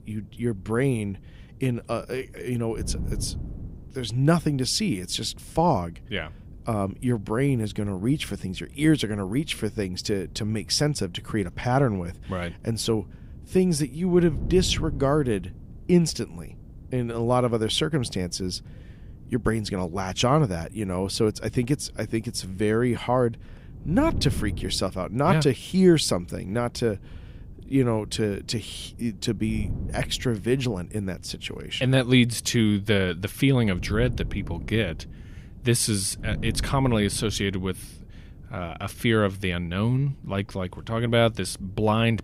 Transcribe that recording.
your brain in a, a, you know, it's it's there's nothing to see, it's just fog. Yeah. Um, your brain is going to reach for things. Your ears are going to reach for things to to make sense of, to create a pattern with. Right. And so, things that you would have disregarded instantly in a lot of other circumstances, your brain's going to latch onto that. You know. So it's. I think it's. I think it's very hard not to freak yourself out, not yeah. to hear something, not to, you know, to to to be extra vigilant in that situation. And that leads to the the feeling of dread that people get. This is, it's commonly associated with uh, a fear of the unknown, like, like we're talking about this blind